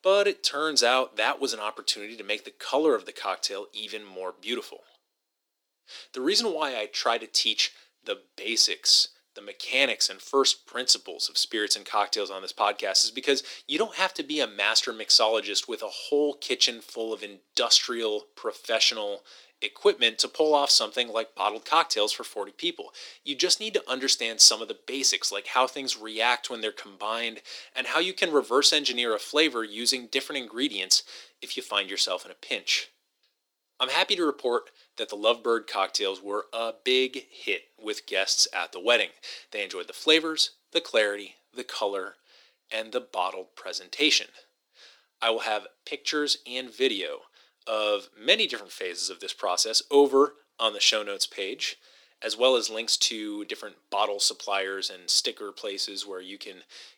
But it turns out that was an opportunity to make the color of the cocktail even more beautiful. The reason why I try to teach the basics, the mechanics, and first principles of spirits and cocktails on this podcast is because you don't have to be a master mixologist with a whole kitchen full of industrial, professional, Equipment to pull off something like bottled cocktails for 40 people. You just need to understand some of the basics, like how things react when they're combined and how you can reverse engineer a flavor using different ingredients if you find yourself in a pinch. I'm happy to report that the Lovebird cocktails were a big hit with guests at the wedding. They enjoyed the flavors, the clarity, the color, and the bottled presentation. I will have pictures and video of many different phases of this process over on the show notes page as well as links to different bottle suppliers and sticker places where you can